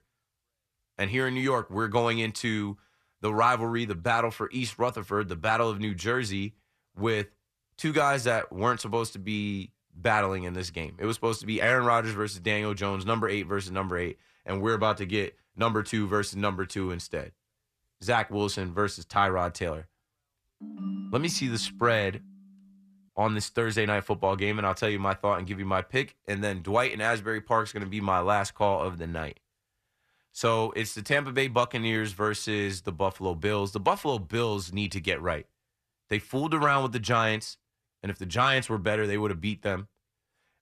And here in New York, we're going into the rivalry, the battle for East Rutherford, the battle of New Jersey with. Two guys that weren't supposed to be battling in this game. It was supposed to be Aaron Rodgers versus Daniel Jones, number eight versus number eight, and we're about to get number two versus number two instead. Zach Wilson versus Tyrod Taylor. Let me see the spread on this Thursday night football game, and I'll tell you my thought and give you my pick, and then Dwight and Asbury Park's going to be my last call of the night. So it's the Tampa Bay Buccaneers versus the Buffalo Bills. The Buffalo Bills need to get right. They fooled around with the Giants, and if the Giants were better, they would have beat them.